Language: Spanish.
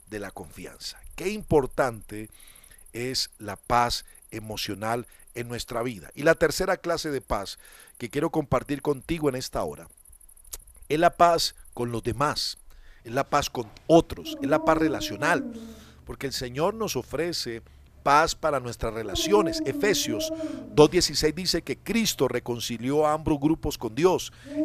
de la confianza. Qué importante es la paz emocional en nuestra vida. Y la tercera clase de paz que quiero compartir contigo en esta hora es la paz con los demás, es la paz con otros, es la paz relacional, porque el Señor nos ofrece paz para nuestras relaciones. Efesios 2.16 dice que Cristo reconcilió a ambos grupos con Dios